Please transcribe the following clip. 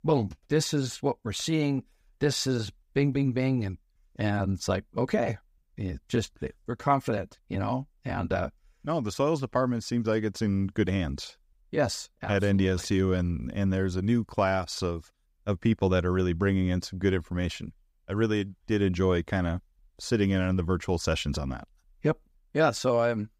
boom, this is what we're seeing. This is bing bing bing and and it's like okay yeah, just we're confident you know and uh no the soils department seems like it's in good hands yes absolutely. at ndsu and and there's a new class of of people that are really bringing in some good information i really did enjoy kind of sitting in on the virtual sessions on that yep yeah so i'm